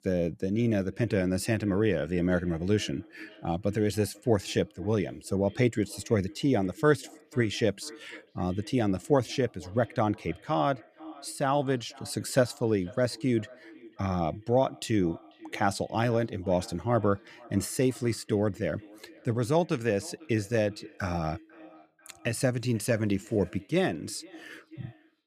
the the Nina, the Pinta, and the Santa Maria of the American Revolution. Uh, but there is this fourth ship, the William. So while patriots destroy the tea on the first three ships, uh, the T on the fourth ship is wrecked on Cape Cod, salvaged successfully, rescued, uh, brought to Castle Island in Boston Harbor, and safely stored there. The result of this is that uh, as seventeen seventy four begins.